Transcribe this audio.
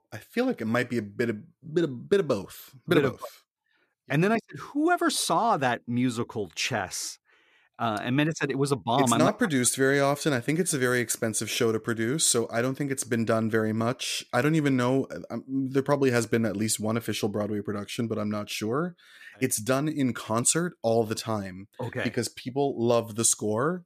I feel like it might be a bit of, bit, of, bit, of both. bit a bit of both. of both. And then I said, "Whoever saw that musical chess?" And then it said, "It was a bomb." It's I'm not like- produced very often. I think it's a very expensive show to produce, so I don't think it's been done very much. I don't even know. There probably has been at least one official Broadway production, but I'm not sure. It's done in concert all the time, okay? Because people love the score.